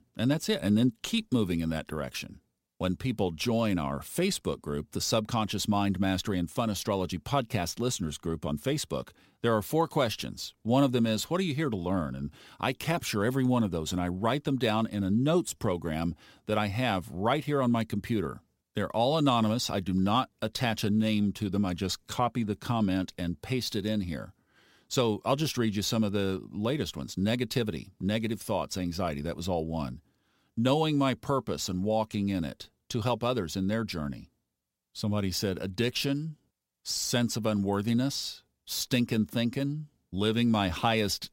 And that's it. And then keep moving in that direction. When people join our Facebook group, the Subconscious Mind Mastery and Fun Astrology Podcast Listeners Group on Facebook, there are four questions. One of them is, What are you here to learn? And I capture every one of those and I write them down in a notes program that I have right here on my computer. They're all anonymous. I do not attach a name to them. I just copy the comment and paste it in here. So I'll just read you some of the latest ones negativity, negative thoughts, anxiety. That was all one. Knowing my purpose and walking in it to help others in their journey. Somebody said addiction, sense of unworthiness, stinkin' thinking, living my highest